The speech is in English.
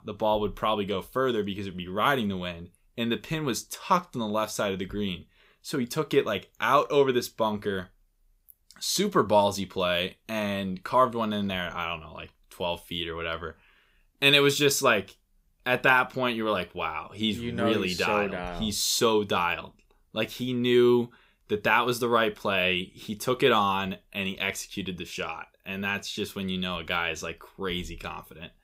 the ball would probably go further because it would be riding the wind. And the pin was tucked on the left side of the green. So he took it like out over this bunker, super ballsy play, and carved one in there, I don't know, like 12 feet or whatever. And it was just like at that point you were like wow he's you know really he's dialed. So dialed he's so dialed like he knew that that was the right play he took it on and he executed the shot and that's just when you know a guy is like crazy confident